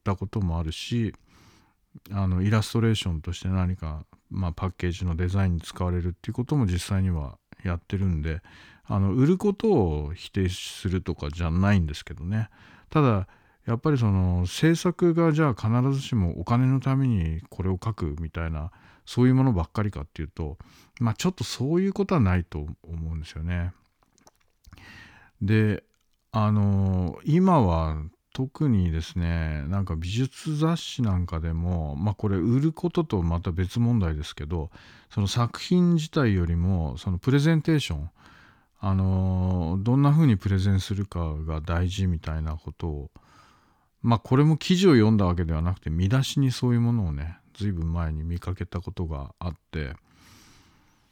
たこともあるしあのイラストレーションとして何か、まあ、パッケージのデザインに使われるっていうことも実際にはやってるんで。あの売ることを否定するとかじゃないんですけどねただやっぱりその制作がじゃあ必ずしもお金のためにこれを書くみたいなそういうものばっかりかっていうと、まあ、ちょっとそういうことはないと思うんですよね。であの今は特にですねなんか美術雑誌なんかでも、まあ、これ売ることとまた別問題ですけどその作品自体よりもそのプレゼンテーションあのー、どんなふうにプレゼンするかが大事みたいなことをまあこれも記事を読んだわけではなくて見出しにそういうものをね随分前に見かけたことがあって